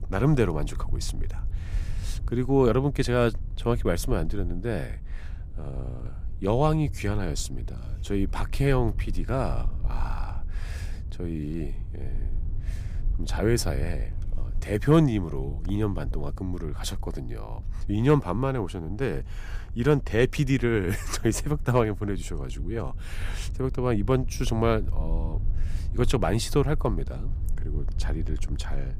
나름대로 만족하고 있습니다 그리고 여러분께 제가 정확히 말씀을 안 드렸는데 어 여왕이 귀한하였습니다 저희 박혜영 pd가 아 저희 예. 자회사에 대표님으로 2년 반 동안 근무를 가셨거든요. 2년 반 만에 오셨는데, 이런 대 PD를 저희 새벽다방에 보내주셔가지고요. 새벽다방 이번 주 정말, 어, 이것저것 만시도를 할 겁니다. 그리고 자리를 좀잘